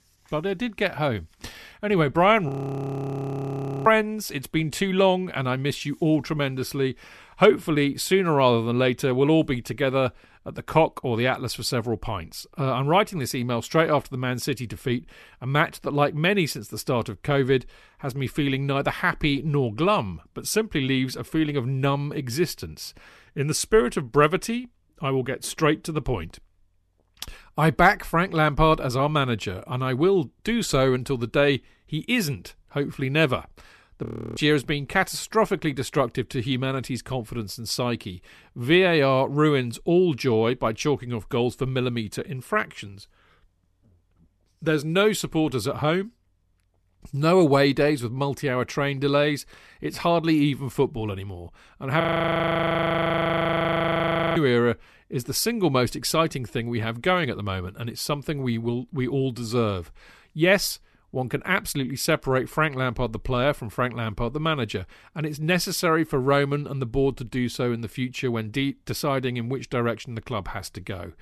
But I did get home. Anyway, Brian writes friends. It's been too long and I miss you all tremendously. Hopefully, sooner rather than later, we'll all be together at the Cock or the Atlas for several pints. Uh, I'm writing this email straight after the Man City defeat, a match that, like many since the start of COVID, has me feeling neither happy nor glum, but simply leaves a feeling of numb existence. In the spirit of brevity, I will get straight to the point. I back Frank Lampard as our manager, and I will do so until the day he isn't. Hopefully, never. The past year has been catastrophically destructive to humanity's confidence and psyche. VAR ruins all joy by chalking off goals for millimetre infractions. There's no supporters at home. No away days with multi-hour train delays. It's hardly even football anymore. And having new era is the single most exciting thing we have going at the moment and it's something we will we all deserve. Yes, one can absolutely separate Frank Lampard the player from Frank Lampard the manager and it's necessary for Roman and the board to do so in the future when de- deciding in which direction the club has to go.